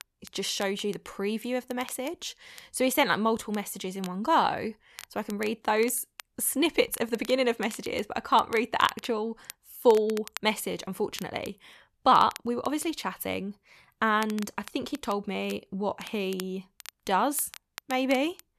just shows you the preview of the message. So he sent like multiple messages in one go. So I can read those snippets of the beginning of messages, but I can't read the actual full message, unfortunately. But we were obviously chatting, and I think he told me what he does, maybe.